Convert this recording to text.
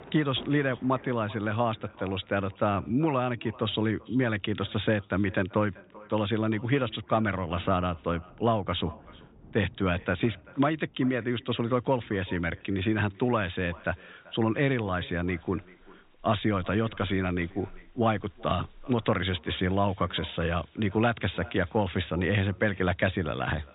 Kiitos Lide Matilaisille haastattelusta. Tota, mulla ainakin tuossa oli mielenkiintoista se, että miten toi niin kuin hidastus- saadaan toi laukaisu tehtyä. Että siis, mä itsekin mietin, just tuossa oli toi golfiesimerkki, niin siinähän tulee se, että sulla on erilaisia niin kuin asioita, jotka siinä niin vaikuttaa motorisesti siinä laukauksessa ja niinku lätkässäkin ja golfissa, niin eihän se pelkillä käsillä lähde